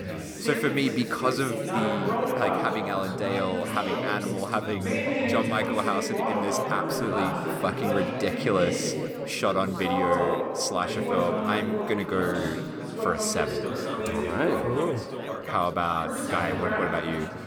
So for me, because of the like having Alan Dale, having Animal, having John Michael House in, in this absolutely fucking ridiculous shot on video slasher film, I'm gonna go for a seven. Alright. Cool. How about Guy? What what about you?